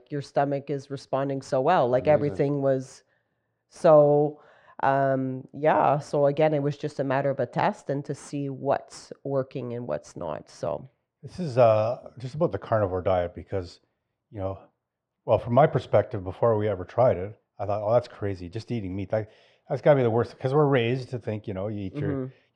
your stomach is responding so well. Like Amazing. everything was so, um, yeah." So again, it was just a matter of a test and to see what's working and what's not. So this is uh, just about the carnivore diet because, you know, well, from my perspective, before we ever tried it, I thought, "Oh, that's crazy! Just eating meat. That's got to be the worst." Because we're raised to think, you know, you eat your mm-hmm.